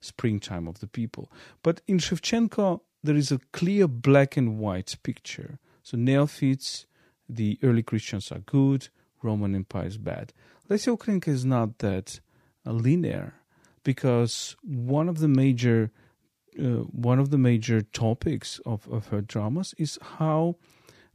springtime of the people but in Shevchenko, there is a clear black and white picture so nail fits the early christians are good roman empire is bad Lesya klink is not that linear because one of the major uh, one of the major topics of, of her dramas is how